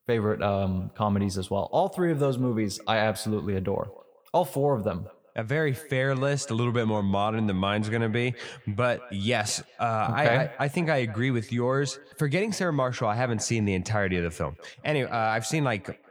favorite um comedies as well all three of those movies i absolutely adore all four of them a very fair list a little bit more modern than mine's gonna be but yes uh okay. I, I i think i agree with yours forgetting sarah marshall i haven't seen the entirety of the film anyway uh, i've seen like